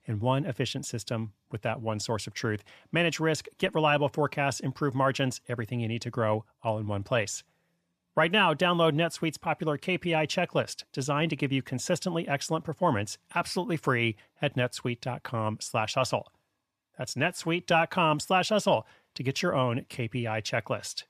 in one efficient system with that one source of truth. Manage risk, get reliable forecasts, improve margins—everything you need to grow—all in one place. Right now, download NetSuite's popular KPI checklist designed to give you consistently excellent performance. Absolutely free at netsuite.com/hustle. That's netsuite.com/hustle to get your own KPI checklist.